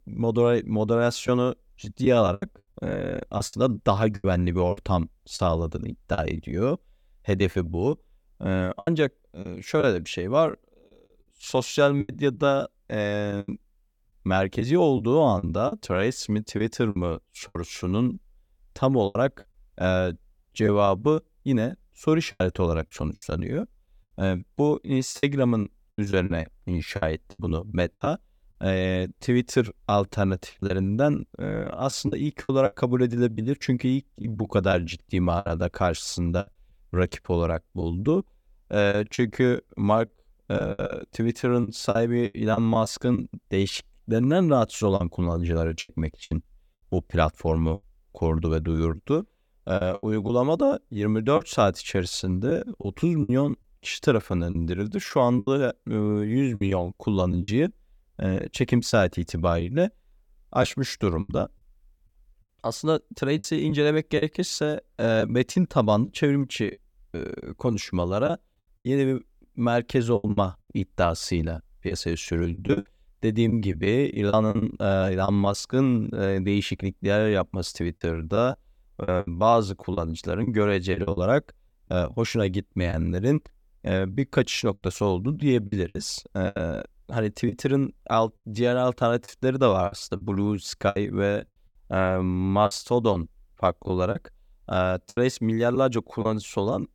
moder- moderasyonu ciddiye alarak aslında daha güvenli bir ortam sağladığını iddia ediyor. Hedefi bu. Ancak şöyle de bir şey var. Sosyal medyada e, merkezi olduğu anda Trace mi, Twitter mı sorusunun tam olarak e, cevabı yine soru işareti olarak sonuçlanıyor. E, bu Instagram'ın üzerine inşa etti bunu Meta. E, Twitter alternatiflerinden e, aslında ilk olarak kabul edilebilir çünkü ilk bu kadar ciddi manada karşısında rakip olarak buldu. Çünkü Mark Twitter'ın sahibi Elon Musk'ın değişikliklerinden rahatsız olan kullanıcıları çekmek için bu platformu kurdu ve duyurdu. Uygulama da 24 saat içerisinde 30 milyon kişi tarafından indirildi. Şu anda da 100 milyon kullanıcıyı çekim saati itibariyle aşmış durumda. Aslında Trades'i incelemek gerekirse metin tabanlı çevrimçi konuşmalara, yeni bir merkez olma iddiasıyla piyasaya sürüldü. Dediğim gibi Elon, Elon Musk'ın değişiklikler yapması Twitter'da bazı kullanıcıların göreceli olarak hoşuna gitmeyenlerin bir kaçış noktası oldu diyebiliriz. Hani Twitter'ın diğer alternatifleri de var aslında. Blue Sky ve Mastodon farklı olarak. Trace milyarlarca kullanıcısı olan